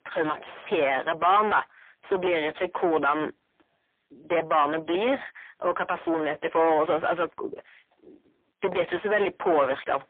traumatiserer barn, da, så blir det ikke hvordan det barnet blir, og hva personlighet de får og så, altså, Det blir ikke så veldig påvirka av